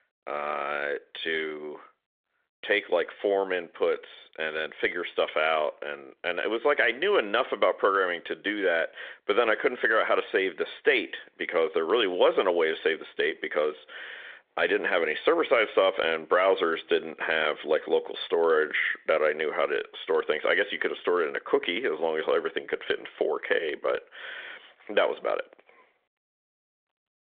uh to Take like form inputs and then figure stuff out. And, and it was like I knew enough about programming to do that, but then I couldn't figure out how to save the state because there really wasn't a way to save the state because I didn't have any server side stuff and browsers didn't have like local storage that I knew how to store things. I guess you could have stored it in a cookie as long as everything could fit in 4K, but that was about it.